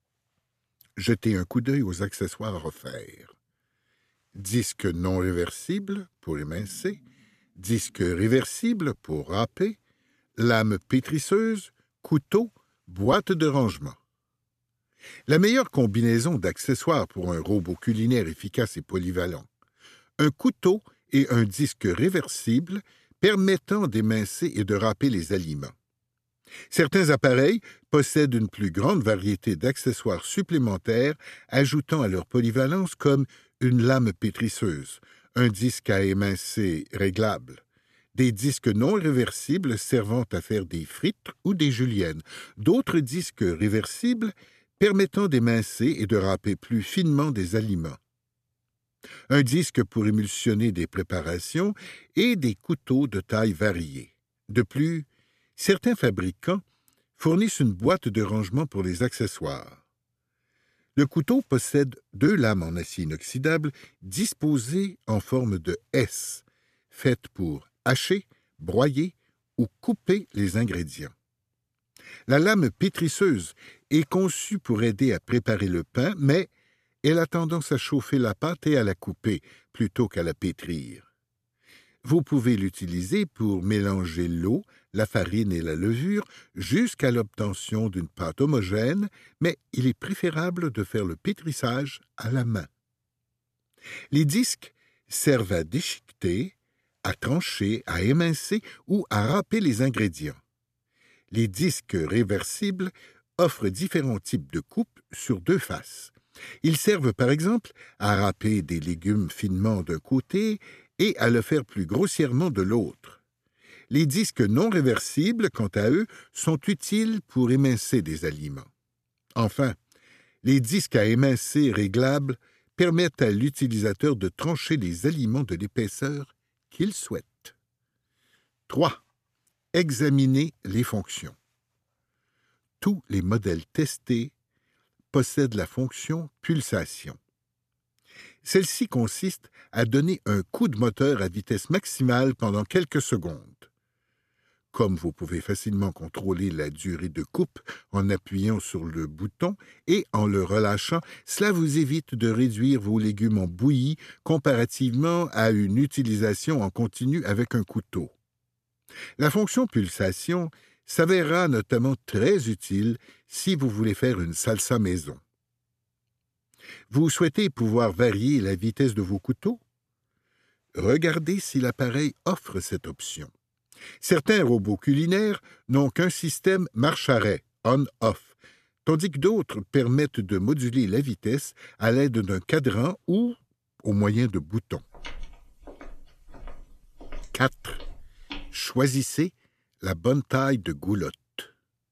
Jetez un coup d'œil aux accessoires à refaire. Disque non réversible pour émincer, disque réversible pour râper, lame pétrisseuse couteau, boîte de rangement. La meilleure combinaison d'accessoires pour un robot culinaire efficace et polyvalent un couteau et un disque réversible permettant d'émincer et de râper les aliments. Certains appareils possèdent une plus grande variété d'accessoires supplémentaires ajoutant à leur polyvalence comme une lame pétrisseuse, un disque à émincer réglable des disques non réversibles servant à faire des frites ou des juliennes, d'autres disques réversibles permettant d'émincer et de râper plus finement des aliments, un disque pour émulsionner des préparations et des couteaux de taille variée. De plus, certains fabricants fournissent une boîte de rangement pour les accessoires. Le couteau possède deux lames en acier inoxydable disposées en forme de S, faites pour hacher, broyer ou couper les ingrédients. La lame pétrisseuse est conçue pour aider à préparer le pain, mais elle a tendance à chauffer la pâte et à la couper plutôt qu'à la pétrir. Vous pouvez l'utiliser pour mélanger l'eau, la farine et la levure jusqu'à l'obtention d'une pâte homogène, mais il est préférable de faire le pétrissage à la main. Les disques servent à déchiqueter à trancher, à émincer ou à râper les ingrédients. Les disques réversibles offrent différents types de coupes sur deux faces. Ils servent par exemple à râper des légumes finement d'un côté et à le faire plus grossièrement de l'autre. Les disques non réversibles quant à eux sont utiles pour émincer des aliments. Enfin, les disques à émincer réglables permettent à l'utilisateur de trancher les aliments de l'épaisseur qu'il souhaite 3 examiner les fonctions tous les modèles testés possèdent la fonction pulsation celle-ci consiste à donner un coup de moteur à vitesse maximale pendant quelques secondes comme vous pouvez facilement contrôler la durée de coupe en appuyant sur le bouton et en le relâchant, cela vous évite de réduire vos légumes bouillis comparativement à une utilisation en continu avec un couteau. La fonction pulsation s'avérera notamment très utile si vous voulez faire une salsa maison. Vous souhaitez pouvoir varier la vitesse de vos couteaux Regardez si l'appareil offre cette option. Certains robots culinaires n'ont qu'un système marche arrêt, on-off, tandis que d'autres permettent de moduler la vitesse à l'aide d'un cadran ou au moyen de boutons. 4. Choisissez la bonne taille de goulotte.